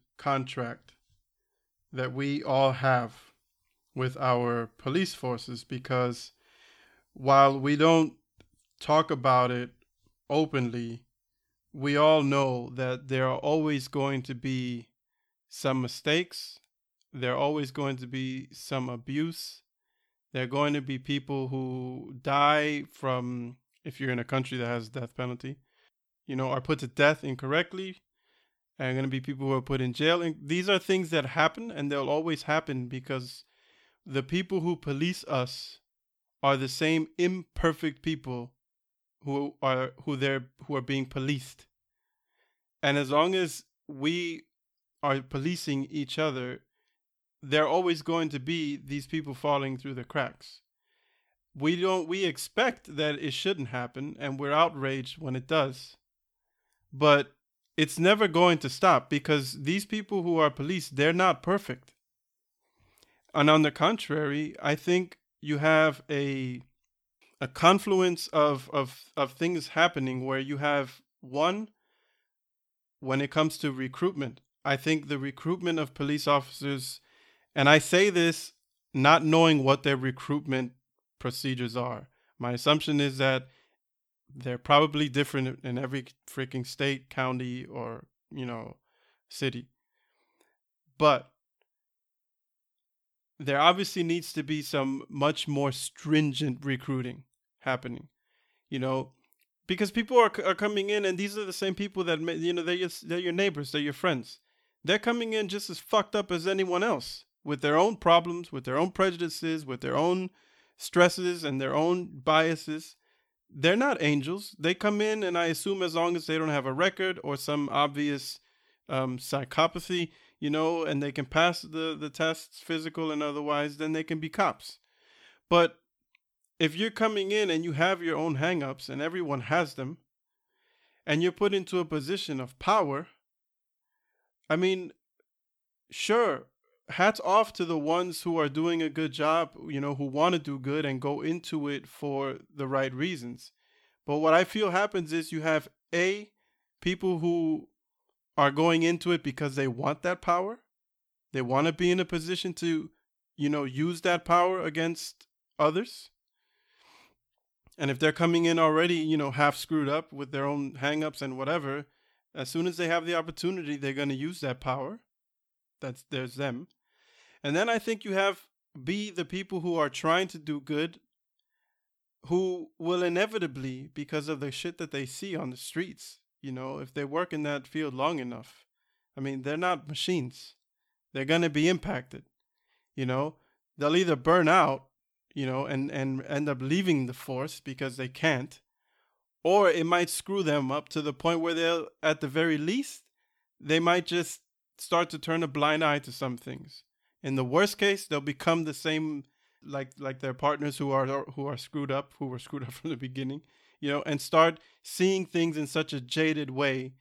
contract that we all have with our police forces because while we don't talk about it openly, we all know that there are always going to be some mistakes they're always going to be some abuse they're going to be people who die from if you're in a country that has a death penalty you know are put to death incorrectly and gonna be people who are put in jail and these are things that happen and they'll always happen because the people who police us are the same imperfect people who are who they're who are being policed and as long as we are policing each other, they're always going to be these people falling through the cracks we don't We expect that it shouldn't happen, and we're outraged when it does, but it's never going to stop because these people who are police they're not perfect and on the contrary, I think you have a a confluence of of of things happening where you have one when it comes to recruitment i think the recruitment of police officers, and i say this not knowing what their recruitment procedures are, my assumption is that they're probably different in every freaking state, county, or, you know, city. but there obviously needs to be some much more stringent recruiting happening, you know, because people are, c- are coming in, and these are the same people that, may, you know, they're your, they're your neighbors, they're your friends they're coming in just as fucked up as anyone else with their own problems with their own prejudices with their own stresses and their own biases they're not angels they come in and i assume as long as they don't have a record or some obvious um psychopathy you know and they can pass the the tests physical and otherwise then they can be cops but if you're coming in and you have your own hangups and everyone has them and you're put into a position of power I mean sure hats off to the ones who are doing a good job you know who want to do good and go into it for the right reasons but what I feel happens is you have a people who are going into it because they want that power they want to be in a position to you know use that power against others and if they're coming in already you know half screwed up with their own hang-ups and whatever as soon as they have the opportunity, they're gonna use that power. That's there's them. And then I think you have be the people who are trying to do good who will inevitably, because of the shit that they see on the streets, you know, if they work in that field long enough, I mean they're not machines. They're gonna be impacted. You know, they'll either burn out, you know, and, and end up leaving the force because they can't or it might screw them up to the point where they'll at the very least they might just start to turn a blind eye to some things in the worst case they'll become the same like like their partners who are who are screwed up who were screwed up from the beginning you know and start seeing things in such a jaded way